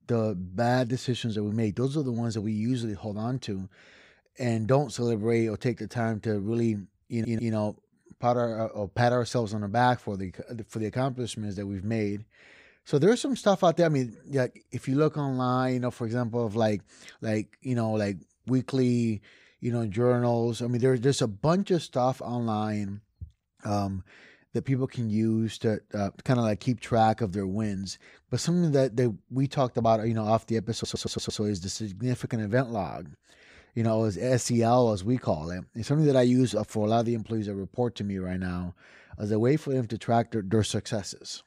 the bad decisions that we make, those are the ones that we usually hold on to and don't celebrate or take the time to really, you know, pat, our, or pat ourselves on the back for the for the accomplishments that we've made. So there's some stuff out there. I mean, yeah, if you look online, you know, for example, of like, like you know, like weekly, you know, journals. I mean, there's there's a bunch of stuff online um, that people can use to uh, kind of like keep track of their wins. But something that that we talked about, you know, off the episode, is the significant event log. You know, as SEL as we call it, it's something that I use uh, for a lot of the employees that report to me right now as a way for them to track their, their successes.